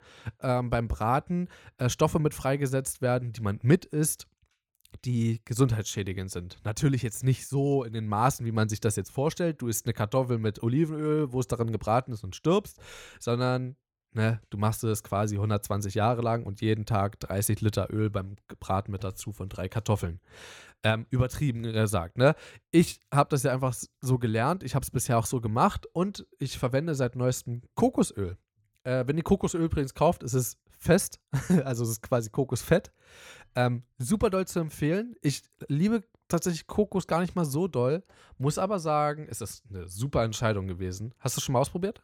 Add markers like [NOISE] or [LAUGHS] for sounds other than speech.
äh, beim Braten äh, Stoffe mit freigesetzt werden, die man mit isst, die gesundheitsschädigend sind. Natürlich jetzt nicht so in den Maßen, wie man sich das jetzt vorstellt. Du isst eine Kartoffel mit Olivenöl, wo es darin gebraten ist und stirbst, sondern... Ne, du machst das quasi 120 Jahre lang und jeden Tag 30 Liter Öl beim Braten mit dazu von drei Kartoffeln. Ähm, übertrieben gesagt. Ne? Ich habe das ja einfach so gelernt, ich habe es bisher auch so gemacht und ich verwende seit neuestem Kokosöl. Äh, wenn ihr Kokosöl übrigens kauft, ist es fest, [LAUGHS] also es ist quasi Kokosfett. Ähm, super doll zu empfehlen. Ich liebe tatsächlich Kokos gar nicht mal so doll, muss aber sagen, ist das eine super Entscheidung gewesen. Hast du es schon mal ausprobiert?